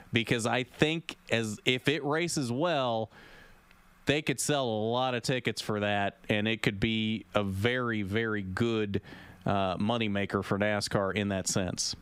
Because I think as if it races well, they could sell a lot of tickets for that, and it could be a very, very good uh, money maker for NASCAR in that sense.